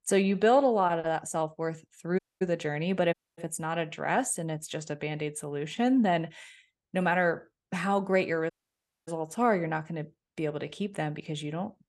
so you build a lot of that self-worth through the journey but if it's not addressed and it's just a band-aid solution then no matter how great your results are, you're not going to be able to keep them because you don't